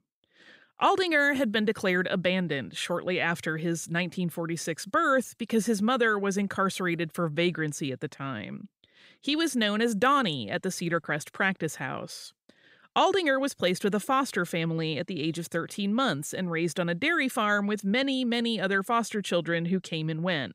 Aldinger had been declared abandoned shortly after his 1946 birth because his mother was incarcerated for vagrancy at the time. He was known as Donnie at the Cedarcrest practice house. Aldinger was placed with a foster family at the age of 13 months and raised on a dairy farm with many, many other foster children who came and went.